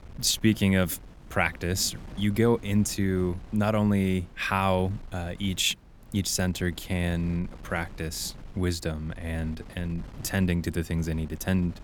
speaking of practice you go into not only how uh, each each center can practice wisdom and, and tending to the things they need to tend